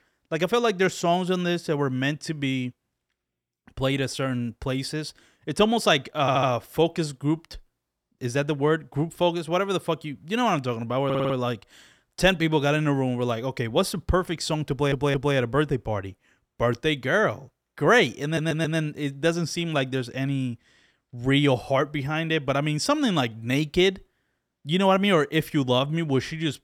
like i felt like there's songs on this that were meant to be played at certain places it's almost like a uh, focus grouped is that the word group focus whatever the fuck you you know what I'm talking about where like 10 people got in a room and we're like okay what's the perfect song to play at a birthday party birthday girl great and then it doesn't seem like there's any real heart behind it but i mean something like naked you know what i mean or if you love me was she just